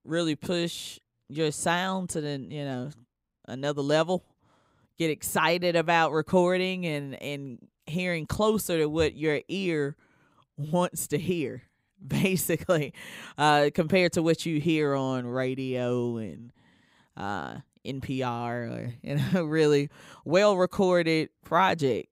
really push your sound to the you know, another level, get excited about recording and, and hearing closer to what your ear wants to hear, basically. Uh, compared to what you hear on radio and uh npr or you know really well recorded